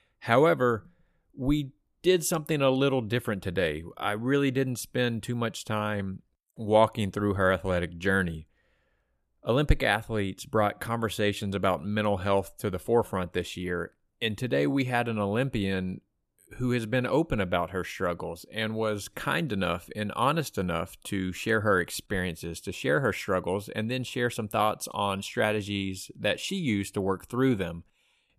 However, we did something a little different today. I really didn't spend too much time walking through her athletic journey. Olympic athletes brought conversations about mental health to the forefront this year. And today we had an Olympian who has been open about her struggles and was kind enough and honest enough to share her experiences, to share her struggles, and then share some thoughts on strategies that she used to work through them.